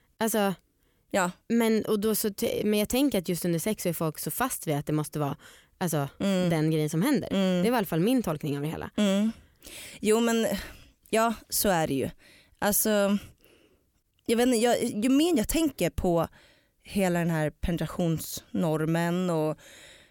Alltså ja men, och då så, men jag tänker att just under sex så är folk så fast vid att det måste vara alltså, mm. den grejen som händer. Mm. Det är i alla fall min tolkning av det hela. Mm. Jo men ja så är det ju. Alltså, jag vet, jag, ju mer jag tänker på hela den här penetrationsnormen och